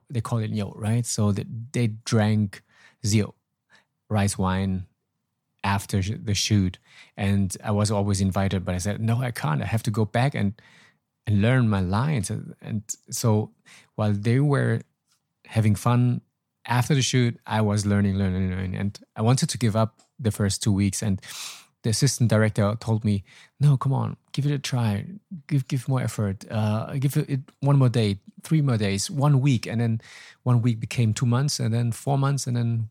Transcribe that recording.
they call it yo, right? So they, they drank zio, rice wine, after the shoot, and I was always invited. But I said no, I can't. I have to go back and and learn my lines. And, and so while they were having fun after the shoot, I was learning, learning, learning. And I wanted to give up the first two weeks. And the assistant director told me, "No, come on." give it a try give give more effort uh, give it one more day three more days one week and then one week became two months and then four months and then